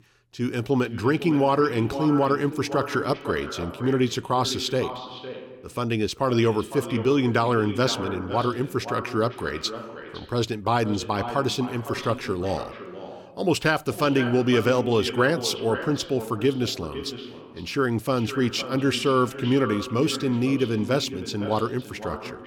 To implement drinking water and clean water infrastructure upgrades in communities across the state. The funding is part of the over $50 billion investment in water infrastructure upgrades from President Biden's bipartisan infrastructure law. Almost half the funding will be available as grants or principal forgiveness loans, ensuring funds reach underserved communities most in need of investments in water infrastructure.